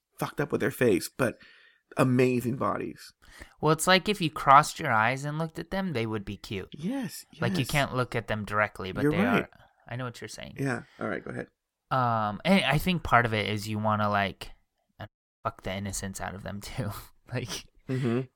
fucked up with their face, but amazing bodies. Well, it's like if you crossed your eyes and looked at them, they would be cute. Yes. yes. Like you can't look at them directly, but you're they right. are. I know what you're saying. Yeah. All right, go ahead. Um, and I think part of it is you want to like, I don't fuck the innocence out of them too. like